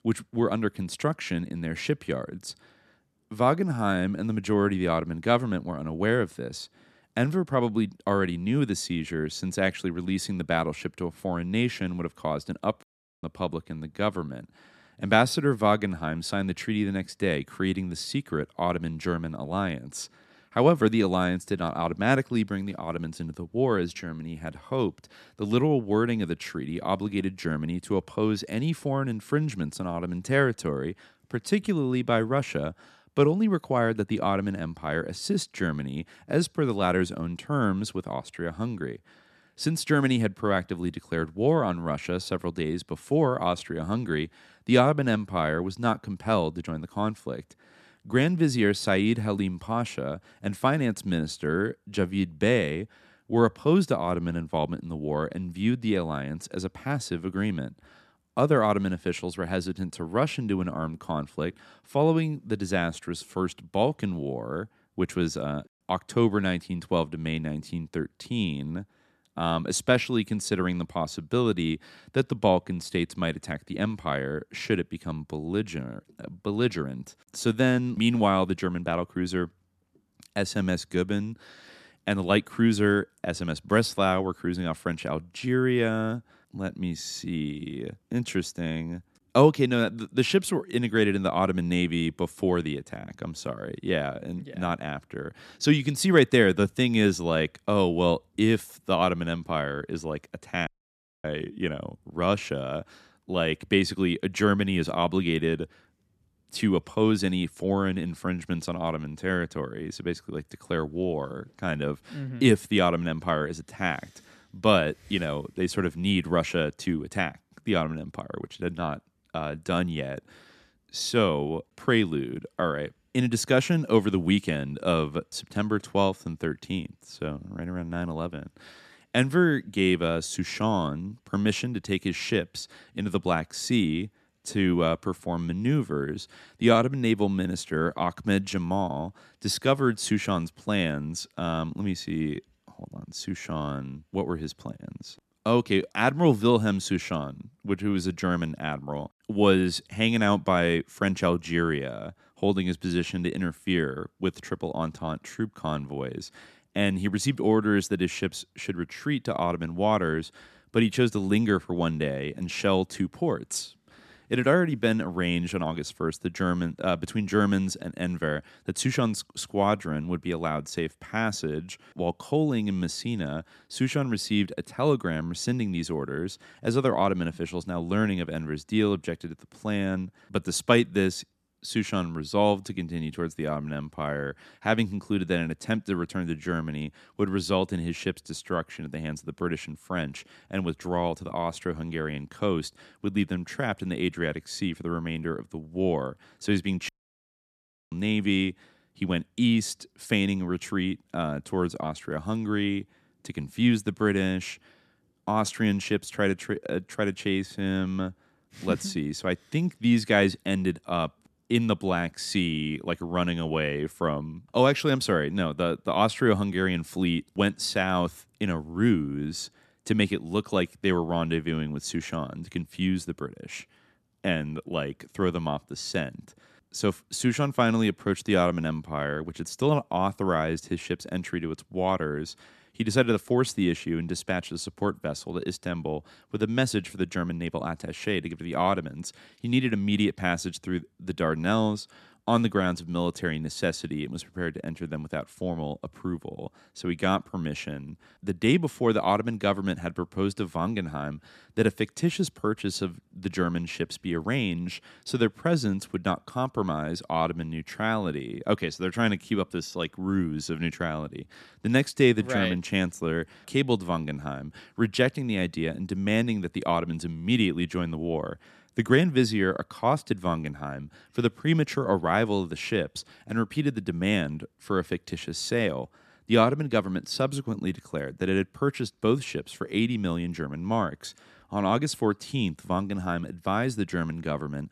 which were under construction in their shipyards. Wangenheim and the majority of the Ottoman government were unaware of this. Enver probably already knew the seizure, since actually releasing the battleship to a foreign nation would have caused an uproar the public and the government. Ambassador Wagenheim signed the treaty the next day, creating the secret Ottoman German alliance. However, the alliance did not automatically bring the Ottomans into the war as Germany had hoped. The literal wording of the treaty obligated Germany to oppose any foreign infringements on Ottoman territory, particularly by Russia but only required that the ottoman empire assist germany as per the latter's own terms with austria-hungary since germany had proactively declared war on russia several days before austria-hungary the ottoman empire was not compelled to join the conflict grand vizier said halim pasha and finance minister javid bey were opposed to ottoman involvement in the war and viewed the alliance as a passive agreement other Ottoman officials were hesitant to rush into an armed conflict following the disastrous First Balkan War, which was uh, October 1912 to May 1913, um, especially considering the possibility that the Balkan states might attack the empire should it become belliger- belligerent. So, then, meanwhile, the German battlecruiser SMS Gubben and the light cruiser SMS Breslau were cruising off French Algeria. Let me see. Interesting. Okay, no, the, the ships were integrated in the Ottoman Navy before the attack. I'm sorry. Yeah, and yeah. not after. So you can see right there, the thing is like, oh, well, if the Ottoman Empire is like attacked by, you know, Russia, like basically Germany is obligated to oppose any foreign infringements on Ottoman territory. So basically, like, declare war kind of mm-hmm. if the Ottoman Empire is attacked. But, you know, they sort of need Russia to attack the Ottoman Empire, which it had not uh, done yet. So, prelude. All right. In a discussion over the weekend of September 12th and 13th, so right around 9 11, Enver gave uh, Sushan permission to take his ships into the Black Sea to uh, perform maneuvers. The Ottoman naval minister, Ahmed Jamal, discovered Sushan's plans. Um, let me see hold on souchon what were his plans okay admiral wilhelm souchon which was a german admiral was hanging out by french algeria holding his position to interfere with triple entente troop convoys and he received orders that his ships should retreat to ottoman waters but he chose to linger for one day and shell two ports it had already been arranged on August 1st the German, uh, between Germans and Enver that Sushan's squadron would be allowed safe passage. While coaling in Messina, Sushan received a telegram rescinding these orders, as other Ottoman officials, now learning of Enver's deal, objected to the plan. But despite this, Sushan resolved to continue towards the Ottoman Empire, having concluded that an attempt to return to Germany would result in his ship's destruction at the hands of the British and French, and withdrawal to the Austro-Hungarian coast would leave them trapped in the Adriatic Sea for the remainder of the war. So he's being chased Navy. He went east, feigning retreat uh, towards Austria-Hungary to confuse the British. Austrian ships try to tra- uh, try to chase him. Let's see. So I think these guys ended up. In the Black Sea, like running away from. Oh, actually, I'm sorry. No, the, the Austro Hungarian fleet went south in a ruse to make it look like they were rendezvousing with Sushan to confuse the British and like throw them off the scent. So Sushan finally approached the Ottoman Empire, which had still not authorized his ship's entry to its waters. He decided to force the issue and dispatched a support vessel to Istanbul with a message for the German naval attache to give to the Ottomans. He needed immediate passage through the Dardanelles on the grounds of military necessity it was prepared to enter them without formal approval so he got permission the day before the ottoman government had proposed to wangenheim that a fictitious purchase of the german ships be arranged so their presence would not compromise ottoman neutrality okay so they're trying to keep up this like ruse of neutrality the next day the right. german chancellor cabled wangenheim rejecting the idea and demanding that the ottomans immediately join the war the Grand Vizier accosted Wangenheim for the premature arrival of the ships and repeated the demand for a fictitious sale. The Ottoman government subsequently declared that it had purchased both ships for 80 million German marks. On August 14th, Wangenheim advised the German government